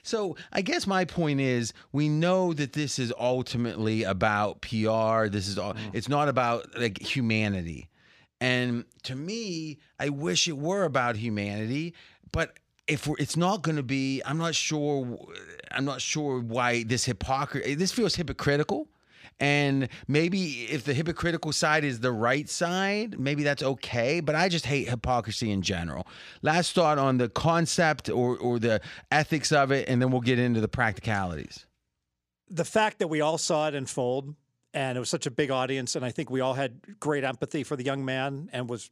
So I guess my point is, we know that this is ultimately about PR. This is all; mm. it's not about like humanity and to me i wish it were about humanity but if we're, it's not going to be i'm not sure i'm not sure why this hypocrite this feels hypocritical and maybe if the hypocritical side is the right side maybe that's okay but i just hate hypocrisy in general last thought on the concept or, or the ethics of it and then we'll get into the practicalities the fact that we all saw it unfold and it was such a big audience and i think we all had great empathy for the young man and was